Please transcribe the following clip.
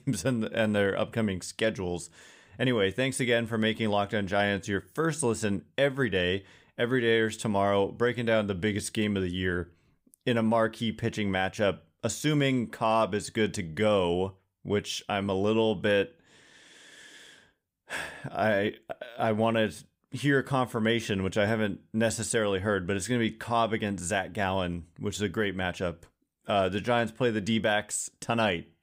and and their upcoming schedules. Anyway, thanks again for making Lockdown Giants your first listen every day. Every day is tomorrow, breaking down the biggest game of the year in a marquee pitching matchup, assuming Cobb is good to go, which I'm a little bit I I wanted Hear confirmation, which I haven't necessarily heard, but it's going to be Cobb against Zach Gallen, which is a great matchup. Uh, the Giants play the D-backs tonight